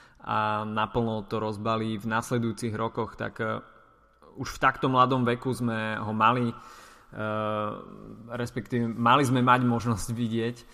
a naplno to rozbalí v nasledujúcich rokoch, tak už v takto mladom veku sme ho mali respektíve mali sme mať možnosť vidieť